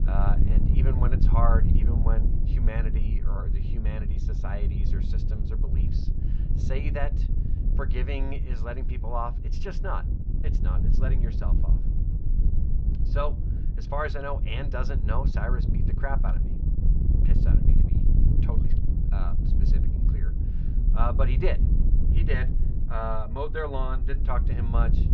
Uh, and even when it's hard, even when humanity or the humanity societies or systems or beliefs say that forgiving is letting people off, it's just not. It's not. It's letting yourself off. So, as far as I know, and doesn't know, Cyrus beat the crap out of me. Pissed out of me, to be totally uh, specific and clear. Uh, but he did. He did. Uh, mowed their lawn, didn't talk to him much.